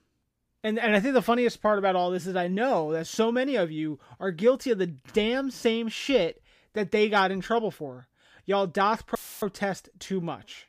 And, and I think the funniest part about all this is I know that so many of you are guilty of the damn same shit that they got in trouble for. Y'all doth protest too much.